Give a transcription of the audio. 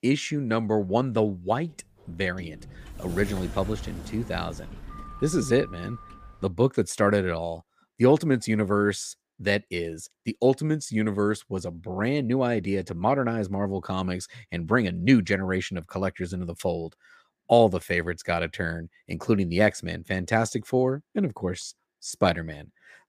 issue number one, the white. Variant originally published in 2000. This is it, man. The book that started it all. The Ultimate's universe that is the Ultimate's universe was a brand new idea to modernize Marvel Comics and bring a new generation of collectors into the fold. All the favorites got a turn, including the X Men, Fantastic Four, and of course, Spider Man.